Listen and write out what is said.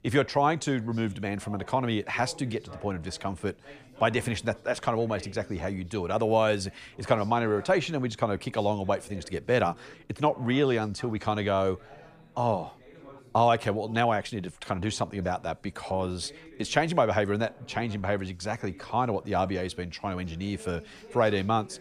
If you're trying to remove demand from an economy, it has to get to the point of discomfort. By definition, that, that's kind of almost exactly how you do it. Otherwise, it's kind of a minor irritation and we just kind of kick along and wait for things to get better. It's not really until we kind of go, oh, Oh, okay. Well, now I actually need to kind of do something about that because it's changing my behaviour, and that changing behaviour is exactly kind of what the RBA has been trying to engineer for for eighteen months.